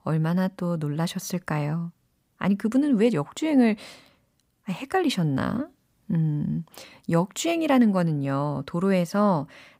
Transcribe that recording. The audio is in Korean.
얼마나 또 놀라셨을까요. 아니 그분은 왜 역주행을 아, 헷갈리셨나? 음~ 역주행이라는 거는요 도로에서